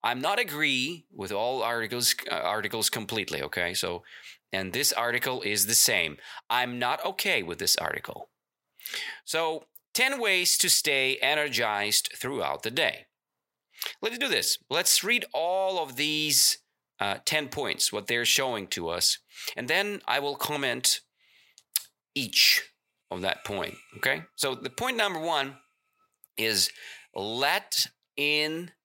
i'm not agree with all articles uh, articles completely okay so and this article is the same i'm not okay with this article so ten ways to stay energized throughout the day let's do this let's read all of these uh, ten points what they're showing to us and then i will comment each of that point. Okay. So the point number one is let in